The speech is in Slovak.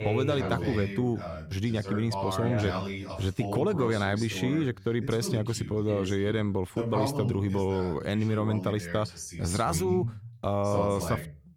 povedali takú vetu vždy nejakým iným spôsobom, že, že tí kolegovia najbližší, ktorí presne ako si povedal, že jeden bol futbalista, druhý bol environmentalista, zrazu uh, sa v